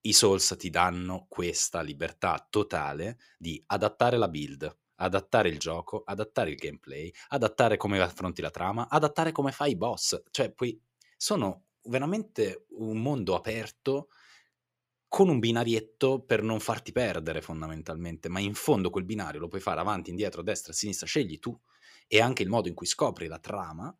I Souls ti danno questa libertà totale di adattare la build. Adattare il gioco, adattare il gameplay, adattare come affronti la trama, adattare come fai i boss. Cioè puoi. Sono veramente un mondo aperto con un binarietto per non farti perdere fondamentalmente. Ma in fondo quel binario lo puoi fare avanti, indietro, destra, sinistra. Scegli tu e anche il modo in cui scopri la trama,